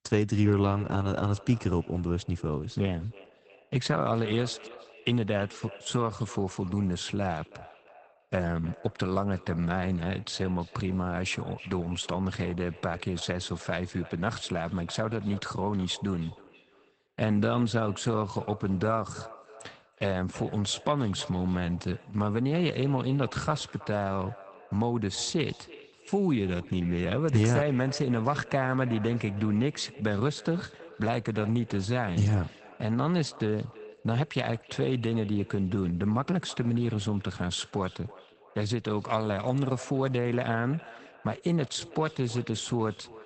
twee, drie uur lang aan het, aan het piekeren op onbewust niveau is. Yeah. Ik zou allereerst inderdaad zorgen voor voldoende slaap. Um, op de lange termijn. Hè. Het is helemaal prima als je door omstandigheden een paar keer zes of vijf uur per nacht slaapt. Maar ik zou dat niet chronisch doen. En dan zou ik zorgen op een dag eh, voor ontspanningsmomenten. Maar wanneer je eenmaal in dat gaspentaalmodus zit, voel je dat niet meer. Want ja. ik zijn mensen in de wachtkamer die denken ik doe niks, ik ben rustig, blijken dat niet te zijn. Ja. En dan is de dan heb je eigenlijk twee dingen die je kunt doen. De makkelijkste manier is om te gaan sporten. Daar zitten ook allerlei andere voordelen aan. Maar in het sporten zit een soort.